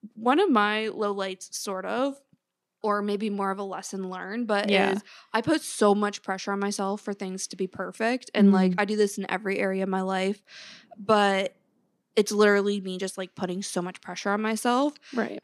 one of my low lights sort of or maybe more of a lesson learned, but yeah. is I put so much pressure on myself for things to be perfect and mm-hmm. like I do this in every area of my life, but it's literally me just like putting so much pressure on myself. Right.